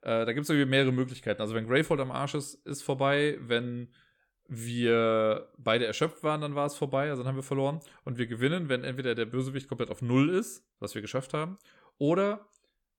da gibt es irgendwie mehrere Möglichkeiten. Also wenn Greyfold am Arsch ist, ist vorbei. Wenn wir beide erschöpft waren, dann war es vorbei, also dann haben wir verloren. Und wir gewinnen, wenn entweder der Bösewicht komplett auf 0 ist, was wir geschafft haben, oder